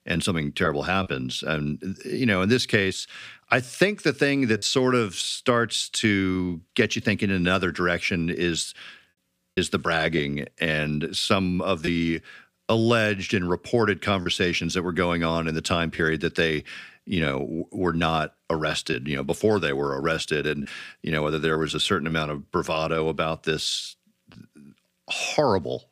and something terrible happens and you know in this case I think the thing that sort of starts to get you thinking in another direction is is the bragging and some of the Alleged and reported conversations that were going on in the time period that they, you know, w- were not arrested, you know, before they were arrested. And, you know, whether there was a certain amount of bravado about this horrible,